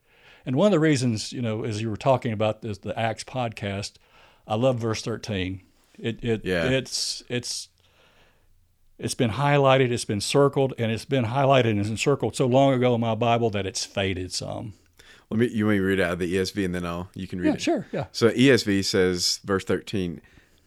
and one of the reasons you know, as you were talking about this, the Acts podcast, I love verse thirteen. It it yeah. it's it's it's been highlighted, it's been circled, and it's been highlighted and encircled so long ago in my Bible that it's faded some. Let me you want me to read out of the ESV, and then I'll you can read yeah, it. sure. Yeah. So ESV says verse thirteen.